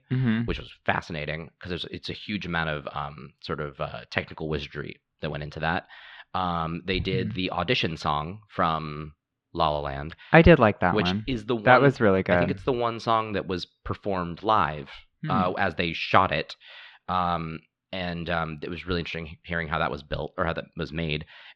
which was fascinating because it's a huge amount of um, sort of uh, technical wizardry that went into that. Um, they mm-hmm. did the audition song from Lala La Land. I did like that Which one. is the one that was really good. I think it's the one song that was performed live uh, mm. as they shot it. Um and um, it was really interesting hearing how that was built or how that was made.